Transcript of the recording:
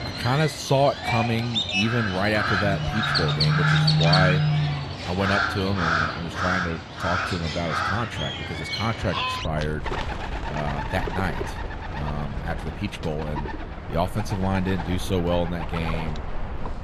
I kind of saw it coming even right after that Peach Bowl game, which is why I went up to him and was trying to talk to him about his contract because his contract expired, uh, that night, um, after the Peach Bowl and the offensive line didn't do so well in that game.